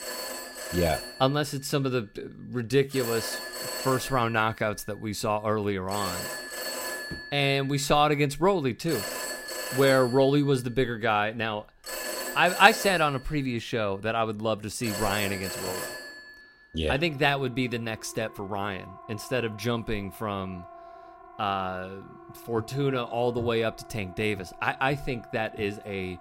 Yeah. Unless it's some of the ridiculous first round knockouts that we saw earlier on. And we saw it against Rowley too. Where Roly was the bigger guy. Now, I, I said on a previous show that I would love to see Ryan against Roly. Yeah. I think that would be the next step for Ryan instead of jumping from uh, Fortuna all the way up to Tank Davis. I, I think that is a